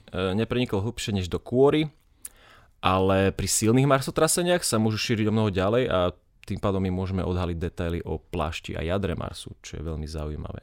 neprenikol hlbšie než do kôry, ale pri silných marsotraseniach sa môžu šíriť o mnoho ďalej a tým pádom my môžeme odhaliť detaily o plášti a jadre Marsu, čo je veľmi